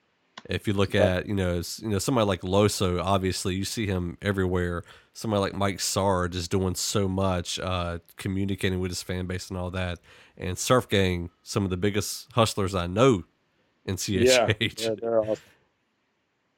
if you look yeah. at you know s- you know, somebody like loso obviously you see him everywhere somebody like mike sarge is doing so much uh, communicating with his fan base and all that and surf gang some of the biggest hustlers i know in ch yeah. yeah, awesome.